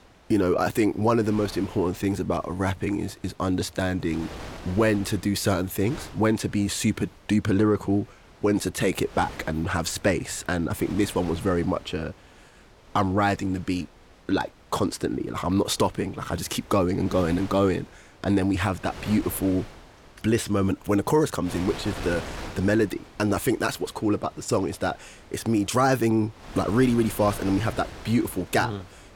you know I think one of the most important things about rapping is is understanding when to do certain things when to be super duper lyrical when to take it back and have space and i think this one was very much a i'm riding the beat like constantly like i'm not stopping like i just keep going and going and going and then we have that beautiful bliss moment when the chorus comes in which is the the melody and i think that's what's cool about the song is that it's me driving like really, really fast, and then we have that beautiful gap mm.